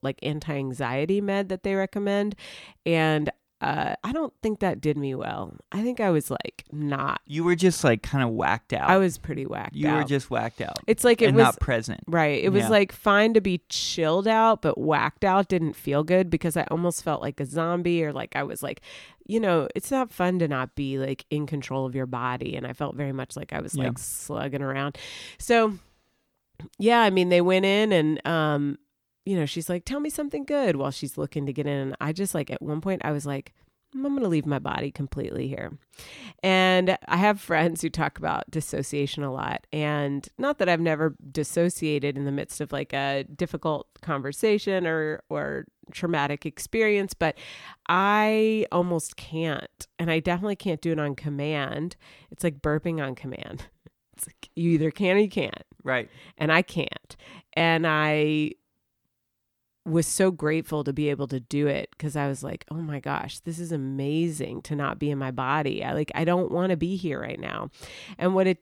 like anti anxiety med that they recommend. And uh I don't think that did me well. I think I was like not You were just like kinda whacked out. I was pretty whacked you out. You were just whacked out. It's like it and was not present. Right. It yeah. was like fine to be chilled out but whacked out didn't feel good because I almost felt like a zombie or like I was like you know it's not fun to not be like in control of your body and i felt very much like i was like yeah. slugging around so yeah i mean they went in and um you know she's like tell me something good while she's looking to get in and i just like at one point i was like i'm going to leave my body completely here and i have friends who talk about dissociation a lot and not that i've never dissociated in the midst of like a difficult conversation or or traumatic experience but i almost can't and i definitely can't do it on command it's like burping on command it's like you either can or you can't right and i can't and i was so grateful to be able to do it cuz i was like oh my gosh this is amazing to not be in my body I, like i don't want to be here right now and what it